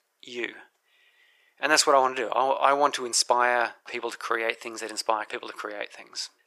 you. And that's what I want to do. I want to inspire people to create things that inspire people to create things.